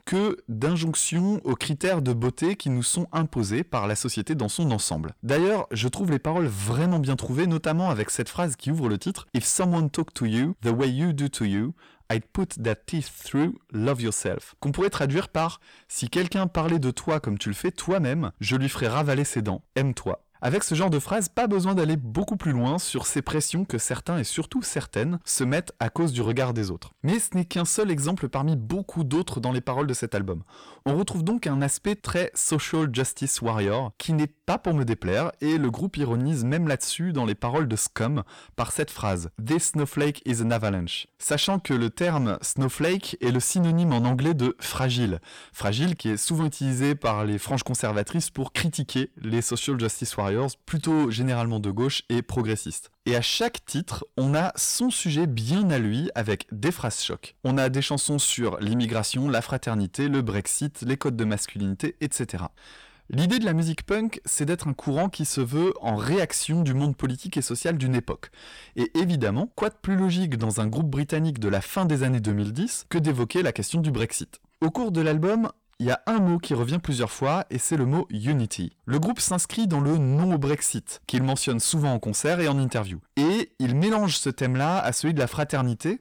que d'injonction aux critères de beauté qui nous sont imposés par la société dans son ensemble. D'ailleurs, je trouve les paroles vraiment bien trouvées, notamment avec cette phrase qui ouvre le titre If someone talk to you the way you do to you. I'd put that teeth through love yourself. Qu'on pourrait traduire par si quelqu'un parlait de toi comme tu le fais toi-même, je lui ferais ravaler ses dents. Aime-toi. Avec ce genre de phrase, pas besoin d'aller beaucoup plus loin sur ces pressions que certains et surtout certaines se mettent à cause du regard des autres. Mais ce n'est qu'un seul exemple parmi beaucoup d'autres dans les paroles de cet album. On retrouve donc un aspect très social justice warrior qui n'est pas pour me déplaire, et le groupe ironise même là-dessus dans les paroles de Scum par cette phrase, This Snowflake is an avalanche. Sachant que le terme Snowflake est le synonyme en anglais de fragile. Fragile qui est souvent utilisé par les franges conservatrices pour critiquer les Social Justice Warriors, plutôt généralement de gauche et progressistes. Et à chaque titre, on a son sujet bien à lui avec des phrases chocs. On a des chansons sur l'immigration, la fraternité, le Brexit, les codes de masculinité, etc. L'idée de la musique punk, c'est d'être un courant qui se veut en réaction du monde politique et social d'une époque. Et évidemment, quoi de plus logique dans un groupe britannique de la fin des années 2010 que d'évoquer la question du Brexit Au cours de l'album, il y a un mot qui revient plusieurs fois et c'est le mot Unity. Le groupe s'inscrit dans le non au Brexit, qu'il mentionne souvent en concert et en interview. Et il mélange ce thème-là à celui de la fraternité